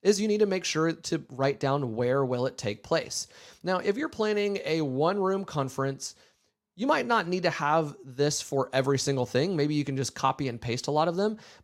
is you need to make sure to write down where will it take place now if you're planning a one room conference you might not need to have this for every single thing maybe you can just copy and paste a lot of them